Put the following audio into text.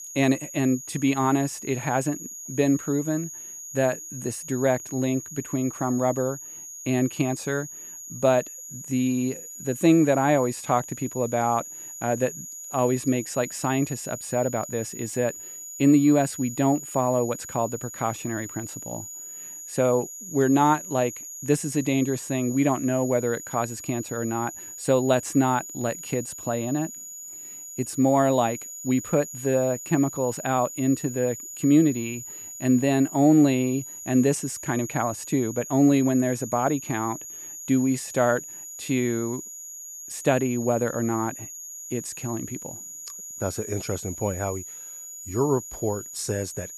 and and to be honest, it hasn't been proven that this direct link between crumb rubber and cancer. But the the thing that I always talk to people about uh, that always makes like scientists upset about this is that. In the US we don't follow what's called the precautionary principle. So we're not like this is a dangerous thing, we don't know whether it causes cancer or not, so let's not let kids play in it. It's more like we put the chemicals out into the community and then only and this is kind of callous too, but only when there's a body count do we start to study whether or not it's killing people. That's an interesting point how we your report says that